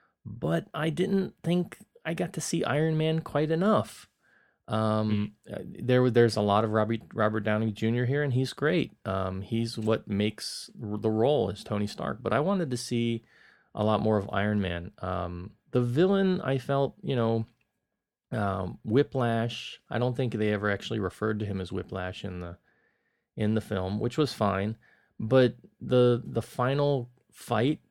but i didn't think i got to see iron man quite enough um there there's a lot of Robert, Robert Downey Jr here and he's great. Um he's what makes the role as Tony Stark, but I wanted to see a lot more of Iron Man. Um the villain I felt, you know, um Whiplash, I don't think they ever actually referred to him as Whiplash in the in the film, which was fine, but the the final fight